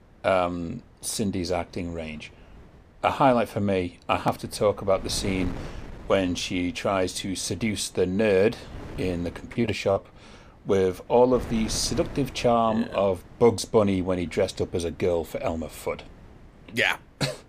um, cindy's acting range, a highlight for me, i have to talk about the scene when she tries to seduce the nerd in the computer shop with all of the seductive charm yeah. of bugs bunny when he dressed up as a girl for elmer fudd. Yeah,